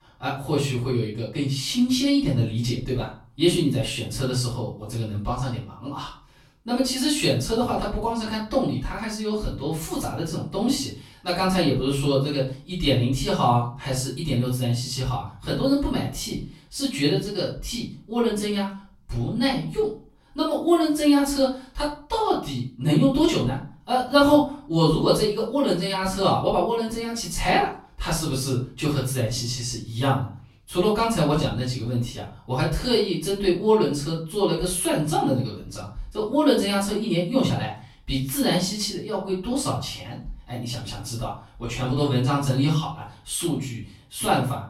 ，啊，或许会有一个更新鲜一点的理解，对吧？也许你在选车的时候，我这个能帮上点忙啊。那么其实选车的话，它不光是看动力，它还是有很多复杂的这种东西。那刚才也不是说这个 1.0T 好，还是一点六自然吸气好啊？很多人不买 T，是觉得这个 T 涡轮增压。不耐用，那么涡轮增压车它到底能用多久呢？呃，然后我如果这一个涡轮增压车啊，我把涡轮增压器拆了，它是不是就和自然吸气是一样的？除了刚才我讲的那几个问题啊，我还特意针对涡轮车做了一个算账的那个文章，这涡轮增压车一年用下来比自然吸气的要贵多少钱？哎，你想不想知道？我全部都文章整理好了，数据、算法